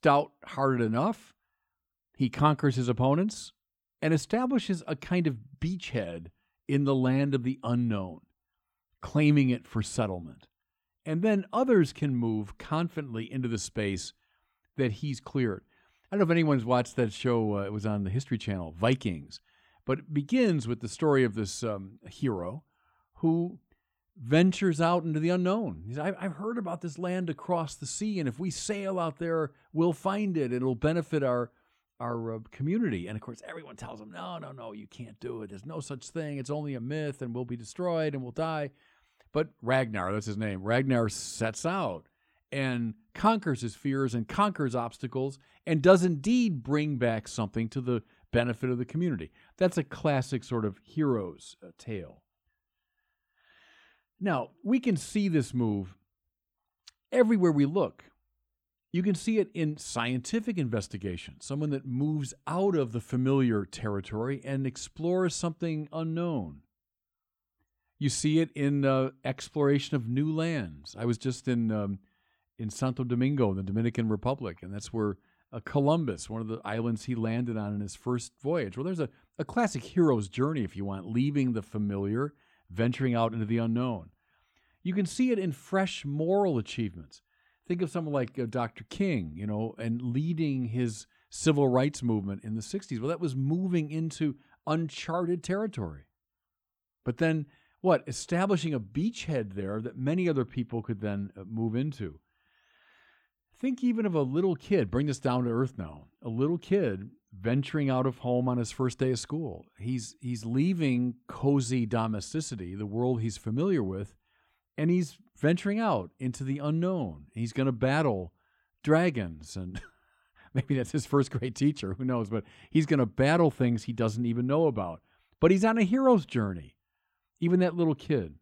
hearted enough, he conquers his opponents and establishes a kind of beachhead in the land of the unknown, claiming it for settlement. And then others can move confidently into the space that he's cleared. I don't know if anyone's watched that show. Uh, it was on the History Channel, Vikings. But it begins with the story of this um, hero who ventures out into the unknown. He says, I've heard about this land across the sea, and if we sail out there, we'll find it. It'll benefit our, our uh, community. And, of course, everyone tells him, no, no, no, you can't do it. There's no such thing. It's only a myth, and we'll be destroyed, and we'll die. But Ragnar, that's his name, Ragnar sets out. And conquers his fears and conquers obstacles and does indeed bring back something to the benefit of the community. That's a classic sort of hero's tale. Now, we can see this move everywhere we look. You can see it in scientific investigation, someone that moves out of the familiar territory and explores something unknown. You see it in uh, exploration of new lands. I was just in. Um, in santo domingo in the dominican republic, and that's where uh, columbus, one of the islands he landed on in his first voyage, well, there's a, a classic hero's journey, if you want, leaving the familiar, venturing out into the unknown. you can see it in fresh moral achievements. think of someone like uh, dr. king, you know, and leading his civil rights movement in the 60s. well, that was moving into uncharted territory. but then, what? establishing a beachhead there that many other people could then uh, move into. Think even of a little kid, bring this down to earth now. A little kid venturing out of home on his first day of school. He's, he's leaving cozy domesticity, the world he's familiar with, and he's venturing out into the unknown. He's going to battle dragons. And maybe that's his first grade teacher. Who knows? But he's going to battle things he doesn't even know about. But he's on a hero's journey, even that little kid.